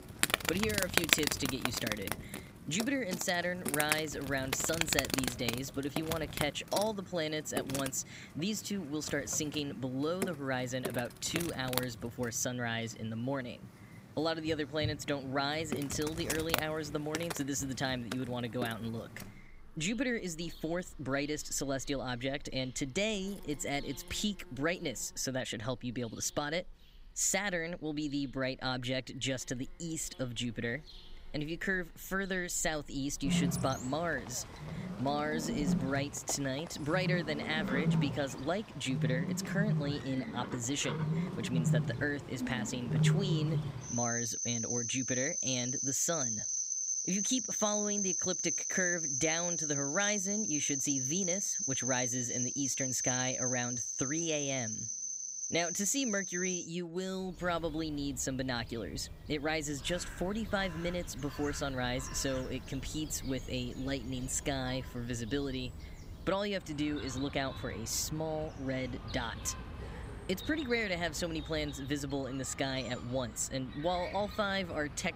But here are a few tips to get you started Jupiter and Saturn rise around sunset these days, but if you want to catch all the planets at once, these two will start sinking below the horizon about two hours before sunrise in the morning. A lot of the other planets don't rise until the early hours of the morning, so this is the time that you would want to go out and look. Jupiter is the fourth brightest celestial object, and today it's at its peak brightness, so that should help you be able to spot it. Saturn will be the bright object just to the east of Jupiter. And if you curve further southeast, you should spot Mars. Mars is bright tonight, brighter than average because like Jupiter, it's currently in opposition, which means that the Earth is passing between Mars and or Jupiter and the Sun. If you keep following the ecliptic curve down to the horizon, you should see Venus, which rises in the eastern sky around 3 a.m. Now, to see Mercury, you will probably need some binoculars. It rises just 45 minutes before sunrise, so it competes with a lightning sky for visibility. But all you have to do is look out for a small red dot. It's pretty rare to have so many planets visible in the sky at once, and while all five are